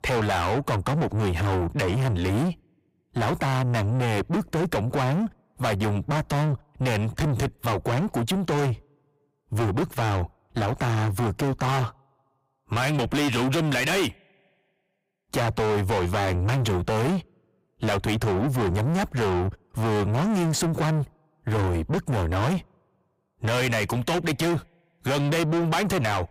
theo lão còn có một người hầu đẩy hành lý. Lão ta nặng nề bước tới cổng quán và dùng ba ton nện thình thịch vào quán của chúng tôi. Vừa bước vào, lão ta vừa kêu to. Mang một ly rượu rum lại đây! Cha tôi vội vàng mang rượu tới. Lão thủy thủ vừa nhấm nháp rượu, vừa ngó nghiêng xung quanh, rồi bất ngờ nói nơi này cũng tốt đấy chứ gần đây buôn bán thế nào